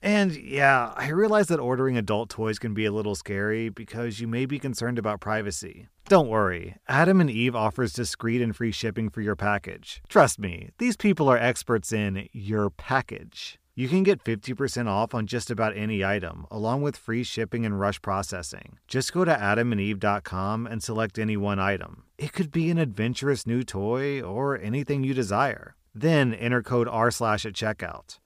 and yeah, I realize that ordering adult toys can be a little scary because you may be concerned about privacy. Don't worry, Adam and Eve offers discreet and free shipping for your package. Trust me, these people are experts in your package. You can get 50% off on just about any item, along with free shipping and rush processing. Just go to adamandeve.com and select any one item. It could be an adventurous new toy or anything you desire. Then enter code R slash at checkout.